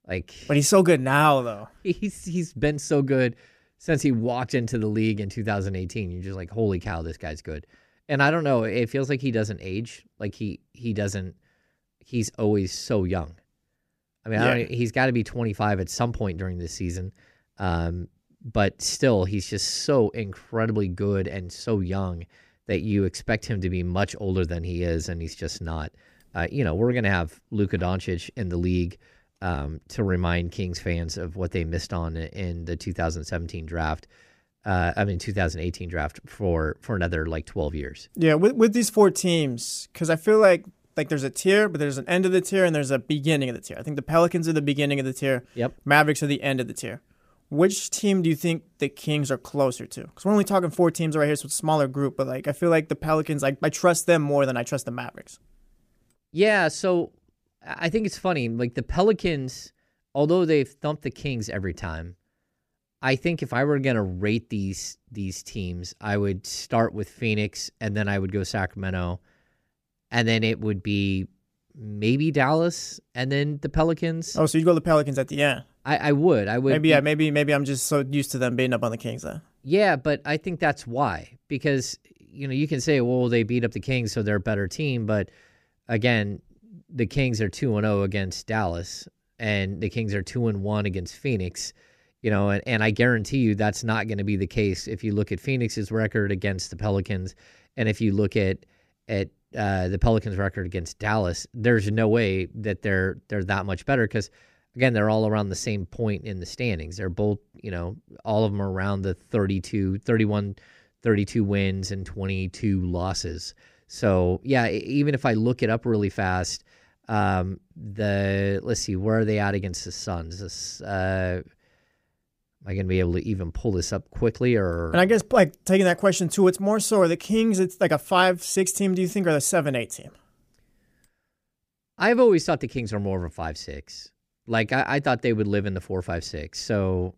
Like, but he's so good now though. He's he's been so good since he walked into the league in two thousand eighteen. You're just like, holy cow, this guy's good. And I don't know. It feels like he doesn't age. Like he he doesn't. He's always so young. I mean, yeah. I mean he's got to be twenty five at some point during this season. Um, but still, he's just so incredibly good and so young that you expect him to be much older than he is, and he's just not. Uh, you know, we're gonna have Luka Doncic in the league um, to remind Kings fans of what they missed on in the 2017 draft. Uh, I mean, 2018 draft for, for another, like, 12 years. Yeah, with, with these four teams, because I feel like, like there's a tier, but there's an end of the tier, and there's a beginning of the tier. I think the Pelicans are the beginning of the tier. Yep, Mavericks are the end of the tier. Which team do you think the Kings are closer to? Because we're only talking four teams right here, so it's a smaller group. But, like, I feel like the Pelicans, like, I trust them more than I trust the Mavericks. Yeah, so I think it's funny. Like, the Pelicans, although they've thumped the Kings every time, I think if I were going to rate these these teams, I would start with Phoenix, and then I would go Sacramento, and then it would be maybe Dallas, and then the Pelicans. Oh, so you go the Pelicans at the end? I, I would. I would. Maybe, be, yeah, maybe. Maybe. I'm just so used to them beating up on the Kings, though. Yeah, but I think that's why. Because you know, you can say, "Well, they beat up the Kings, so they're a better team." But again, the Kings are two and zero against Dallas, and the Kings are two and one against Phoenix you know and, and i guarantee you that's not going to be the case if you look at phoenix's record against the pelicans and if you look at at uh, the pelicans record against dallas there's no way that they're they're that much better because again they're all around the same point in the standings they're both you know all of them are around the 32 31 32 wins and 22 losses so yeah even if i look it up really fast um the let's see where are they at against the suns this, uh am i going to be able to even pull this up quickly or and i guess like taking that question too it's more so are the kings it's like a 5-6 team do you think or the 7-8 team i've always thought the kings are more of a 5-6 like I, I thought they would live in the 4-5-6 so